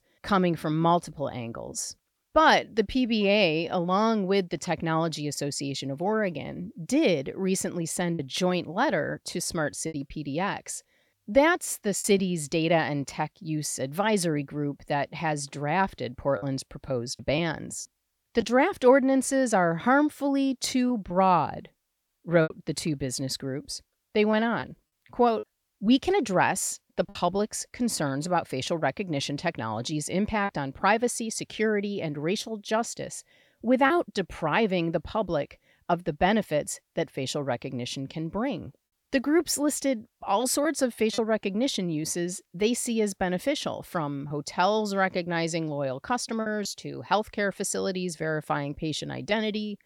coming from multiple angles but the PBA along with the Technology Association of Oregon did recently send a joint letter to Smart City PDX that's the city's data and tech use advisory group that has drafted Portland's proposed bans the draft ordinances are harmfully too broad wrote the two business groups they went on quote we can address the public's concerns about facial recognition technology's impact on privacy, security, and racial justice without depriving the public of the benefits that facial recognition can bring. The groups listed all sorts of facial recognition uses they see as beneficial, from hotels recognizing loyal customers to healthcare facilities verifying patient identity